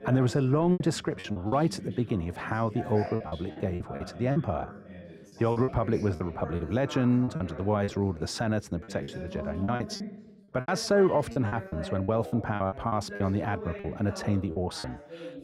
And there was a long description right at the beginning of how the old republic gave way to the empire. The old republic was the republic of legend under the wise rule of the Senate and the protection of the Jedi Knights. But as so often happens when wealth and power pass beyond the admirable and attain the awesome,